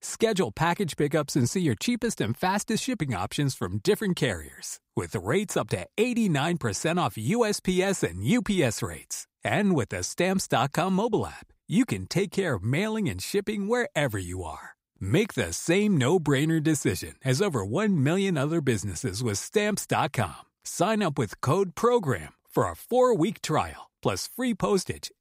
Schedule package pickups and see your cheapest and fastest shipping options from different carriers with rates up to 89% off USPS and UPS rates. And with the stamps.com mobile app, you can take care of mailing and shipping wherever you are. Make the same no-brainer decision as over 1 million other businesses with stamps.com. Sign up with code PROGRAM for a 4-week trial plus free postage